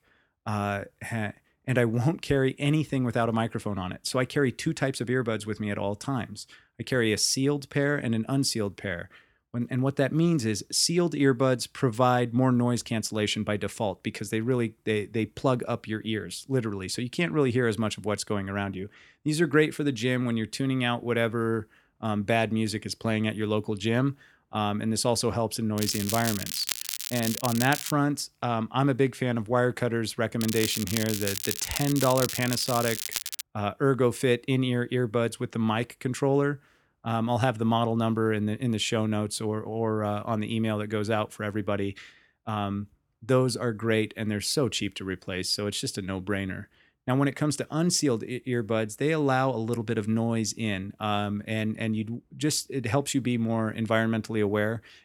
ha- and I won't carry anything without a microphone on it. So I carry two types of earbuds with me at all times. I carry a sealed pair and an unsealed pair. When, and what that means is sealed earbuds provide more noise cancellation by default because they really they they plug up your ears, literally. So you can't really hear as much of what's going around you. These are great for the gym when you're tuning out whatever um, bad music is playing at your local gym. Um, and this also helps in noisy environments. And on that front, um, I'm a big fan of Wirecutter's recommendation here the, the $10 Panasonic uh, ErgoFit in ear earbuds with the mic controller. Um, I'll have the model number in the, in the show notes or, or uh, on the email that goes out for everybody. Um, those are great and they're so cheap to replace. So it's just a no brainer. Now, when it comes to unsealed earbuds, they allow a little bit of noise in. Um, and and you just it helps you be more environmentally aware